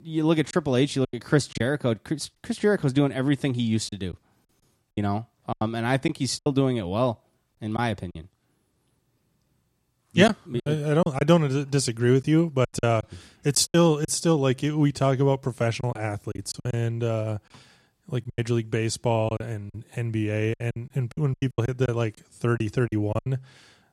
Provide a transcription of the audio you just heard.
you look at Triple H, you look at Chris Jericho. Chris, Chris Jericho's doing everything he used to do, you know. Um, and I think he's still doing it well, in my opinion. Yeah, I don't I don't disagree with you, but uh, it's still it's still like it, we talk about professional athletes and. Uh, like Major League Baseball and NBA, and and when people hit that like thirty, thirty one,